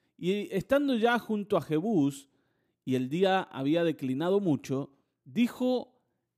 y estando ya junto a Jebús, y el día había declinado mucho, dijo